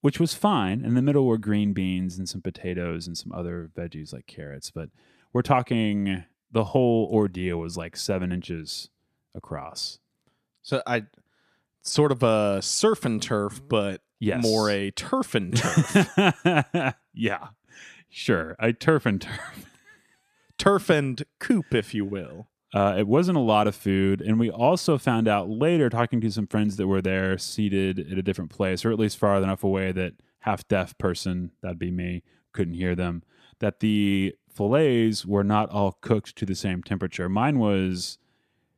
which was fine. In the middle were green beans and some potatoes and some other veggies like carrots. But we're talking the whole ordeal was like seven inches across. So I, sort of a surf and turf, but yes. more a turf and turf. Yeah, sure. I turf and turf, turf and coop, if you will. Uh, it wasn't a lot of food. And we also found out later, talking to some friends that were there seated at a different place, or at least far enough away that half deaf person, that'd be me, couldn't hear them, that the fillets were not all cooked to the same temperature. Mine was